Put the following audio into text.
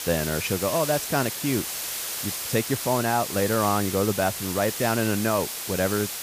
or she'll go oh that's kind of cute you take your phone out later on you go to the bathroom write down in a note whatever